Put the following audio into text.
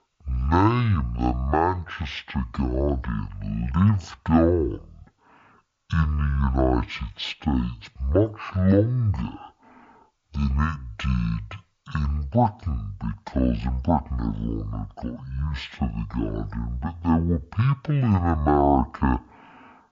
name, the Manchester Guardian, lived on in the United States much longer. Than it did in Britain, because in Britain, everyone had got used to the Guardian. But there were people in America